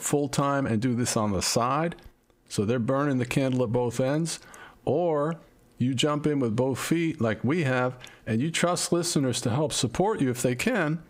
full time and do this on the side, so they're burning the candle at both ends, or you jump in with both feet like we have and you trust listeners to help support you if they can.